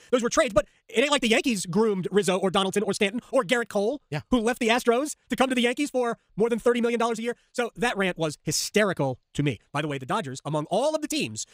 Those were trades, but it ain't like the Yankees groomed Rizzo or Donaldson or Stanton or Garrett Cole, yeah. who left the Astros to come to the Yankees for more than $30 million a year. So that rant was hysterical to me. By the way, the Dodgers, among all of the teams